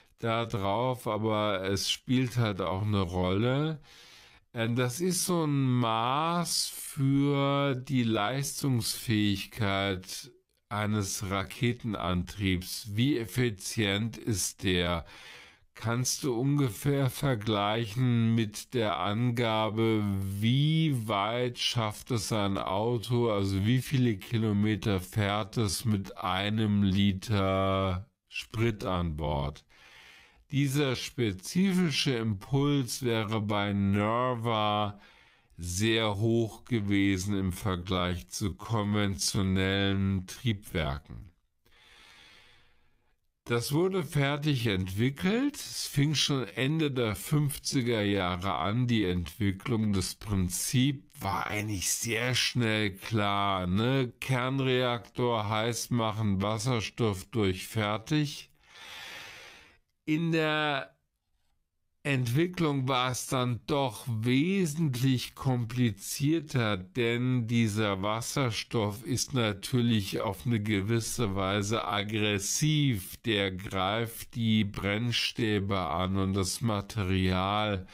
da drauf, aber es spielt halt auch eine Rolle. Das ist so ein Maß für die Leistungsfähigkeit eines Raketenantriebs, wie effizient ist der, kannst du ungefähr vergleichen mit der Angabe, wie weit schafft es ein Auto, also wie viele Kilometer fährt es mit einem Liter Sprit an Bord. Dieser spezifische Impuls wäre bei NERVA sehr hoch gewesen im Vergleich zu konventionellen Triebwerken. Das wurde fertig entwickelt. Es fing schon Ende der 50er Jahre an, die Entwicklung. Das Prinzip war eigentlich sehr schnell klar. Ne? Kernreaktor heiß machen, Wasserstoff durch, fertig. In der Entwicklung war es dann doch wesentlich komplizierter, denn dieser Wasserstoff ist natürlich auf eine gewisse Weise aggressiv, der greift die Brennstäbe an und das Material,